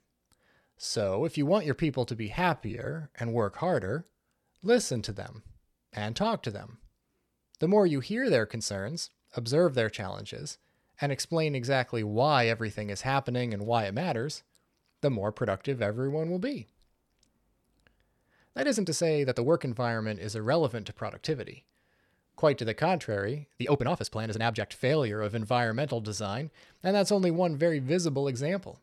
So, if you want your people to be happier and work harder, listen to them and talk to them. The more you hear their concerns, Observe their challenges, and explain exactly why everything is happening and why it matters, the more productive everyone will be. That isn't to say that the work environment is irrelevant to productivity. Quite to the contrary, the open office plan is an abject failure of environmental design, and that's only one very visible example.